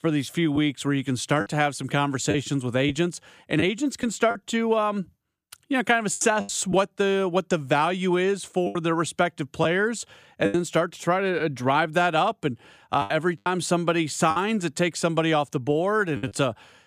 for these few weeks where you can start to have some conversations with agents and agents can start to um, you know kind of assess what the what the value is for their respective players and then start to try to drive that up and uh, every time somebody signs it takes somebody off the board and it's a